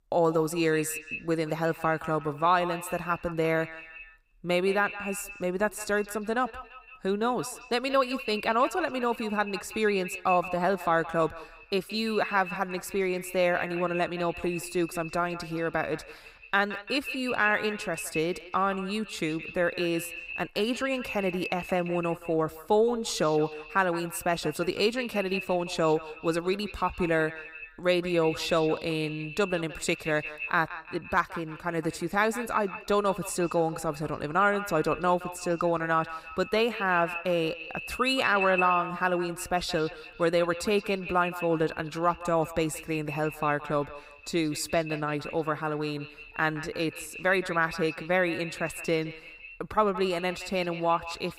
all those years within the Hellfire Club of violence that happened there maybe that has maybe that stirred something up who knows let me know what you think and also let me know if you've had an experience of the hellfire club if you have had an experience there and you want to let me know please do because i'm dying to hear about it and if you are interested on youtube there is an adrian kennedy fm 104 phone show halloween special so the adrian kennedy phone show was a really popular Radio show in Dublin, in particular, at, back in kind of the 2000s. I don't know if it's still going because obviously I don't live in Ireland, so I don't know if it's still going or not. But they have a, a three hour long Halloween special where they were taken, blindfolded, and dropped off basically in the Hellfire Club to spend the night over Halloween. And it's very dramatic, very interesting probably an entertaining watch if